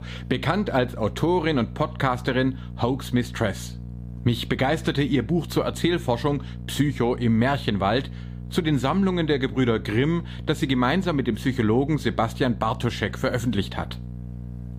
bekannt als Autorin und Podcasterin Hoax Mistress. Mich begeisterte ihr Buch zur Erzählforschung Psycho im Märchenwald zu den Sammlungen der Gebrüder Grimm, das sie gemeinsam mit dem Psychologen Sebastian Bartoszek veröffentlicht hat.